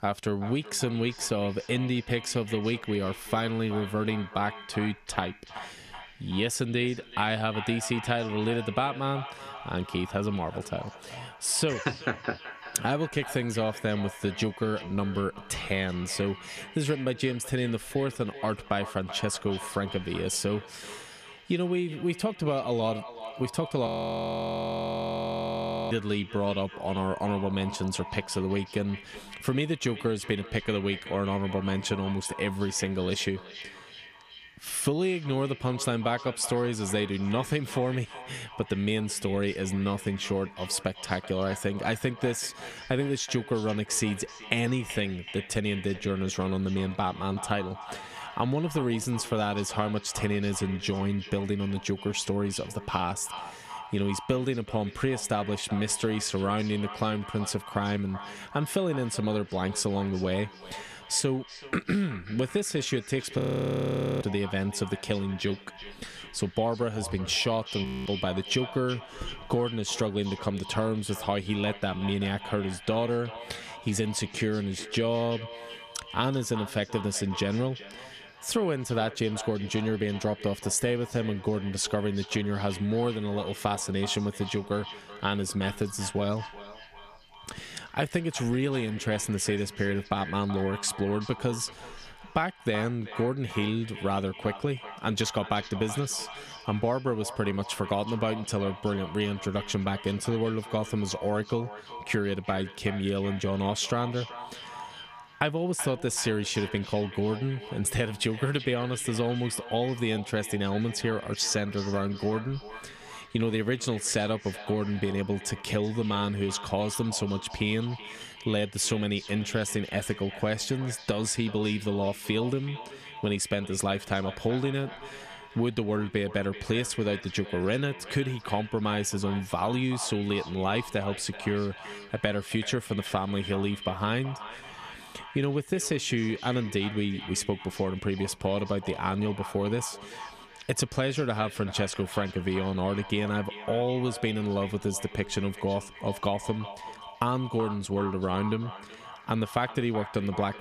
after weeks and weeks of indie picks of the week, we are finally reverting back to type. Yes indeed, I have a DC title related to Batman and Keith has a Marvel title. So I will kick things off then with the Joker number 10. So this is written by James Tinian the fourth and art by Francesco Francavilla. So you know we've we've talked about a lot of, we've talked a lot repeatedly brought up on our honorable mentions or picks of the week And for me, the Joker has been a pick of the week or an honorable mention almost every single issue fully ignore the punchline backup stories as they do nothing for me but the main story is nothing short of spectacular i think i think this i think this joker run exceeds anything that tinian did during his run on the main batman title and one of the reasons for that is how much tinian is enjoying building on the joker stories of the past you know he's building upon pre-established mystery surrounding the clown prince of crime and and filling in some other blanks along the way so with this issue, it takes place after the events of the killing joke. So, Barbara has been shot and crippled by the Joker. Gordon is struggling to come to terms with how he let that maniac hurt his daughter. He's insecure in his job and his ineffectiveness in general. Throw into that James Gordon Jr. being dropped off to stay with him, and Gordon discovering that Jr. has more than a little fascination with the Joker and his methods as well. I think it's really interesting to see this period of Batman lore explored because back then Gordon healed rather quickly and just got back to business, and Barbara was pretty much forgotten about until her brilliant reintroduction back into the world of Gotham as Oracle, curated by Kim Yale and John Ostrander. I've always thought this series should have been called Gordon instead of Joker, to be honest, as almost all of the interesting elements here are centered around Gordon. You know, the original setup of Gordon being able to kill the man who has caused him so much pain led to so many interesting ethical questions. Does he believe the law failed him when he spent his lifetime upholding it? Would the world be a better place without the Joker in it? Could he compromise his own values so late in life to help secure a better future for the family he'll leave behind? You know, with this issue, and indeed we, we spoke before in a previous pod about the annual before this. It's a pleasure to have Francesco Francavilla on art again. I've always been in love with his depiction of, Goth- of Gotham, and Gordon's world around him, and the fact that he worked on the Black